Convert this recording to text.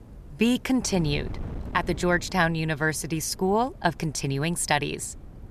Be continued at the Georgetown University School of Continuing Studies.